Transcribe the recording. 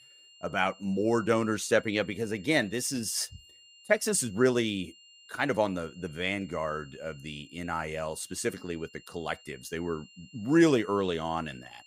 about more donors stepping up because again this is Texas is really kind of on the, the vanguard of the NIL specifically with the collectives they were really early on in that